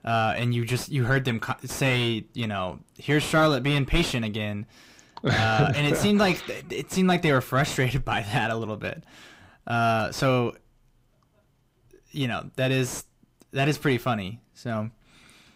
Uh, and you just you heard them say, you know, here's Charlotte being patient again, uh, and it seemed like it seemed like they were frustrated by that a little bit. Uh, so, you know, that is that is pretty funny. So, yeah,